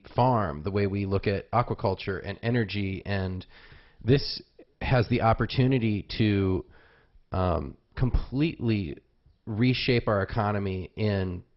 farm, the way we look at aquaculture and energy. And this has the opportunity to um, completely reshape our economy in